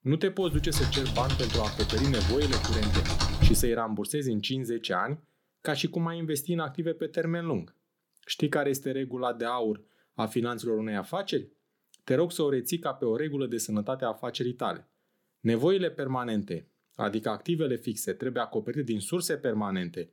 Nu te poți duce să ceri bani pentru a acoperi nevoile curente și să-i rambursezi în 5-10 ani, ca și cum ai investi în active pe termen lung. Știi care este regula de aur a finanțelor unei afaceri? Te rog să o reții ca pe o regulă de sănătate a afacerii tale. Nevoile permanente, adică activele fixe, trebuie acoperite din surse permanente,